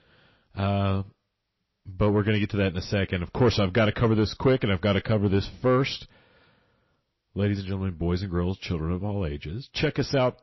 but we're going to get to that in a second. Of course, I've got to cover this quick and I've got to cover this first. Ladies and gentlemen, boys and girls, children of all ages, check us out.